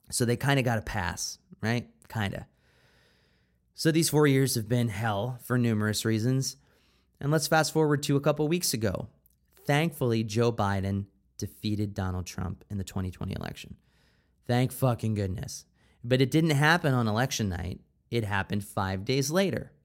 so they kind of got a pass, right? kind of. So these four years have been hell for numerous reasons. And let's fast forward to a couple weeks ago. Thankfully, Joe Biden defeated Donald Trump in the 2020 election. Thank fucking goodness. But it didn't happen on election night. It happened 5 days later.